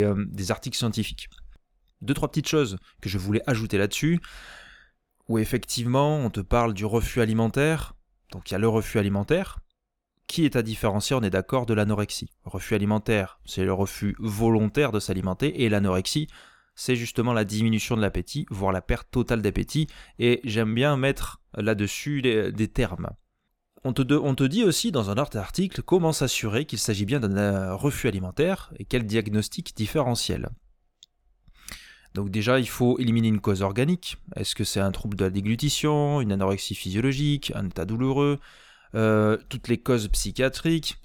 euh, des articles scientifiques. Deux trois petites choses que je voulais ajouter là-dessus. Où effectivement, on te parle du refus alimentaire. Donc, il y a le refus alimentaire, qui est à différencier. On est d'accord de l'anorexie. Le refus alimentaire, c'est le refus volontaire de s'alimenter, et l'anorexie. C'est justement la diminution de l'appétit, voire la perte totale d'appétit, et j'aime bien mettre là-dessus les, des termes. On te, de, on te dit aussi dans un autre article comment s'assurer qu'il s'agit bien d'un refus alimentaire et quel diagnostic différentiel. Donc déjà il faut éliminer une cause organique, est-ce que c'est un trouble de la déglutition, une anorexie physiologique, un état douloureux, euh, toutes les causes psychiatriques,